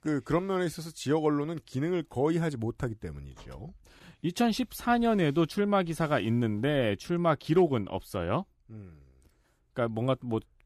그, 그런 면에 있어서 지역 언론은 기능을 거의 하지 못하기 때문이죠. 2014년에도 출마 기사가 있는데 출마 기록은 없어요. 음. 그니까 뭔가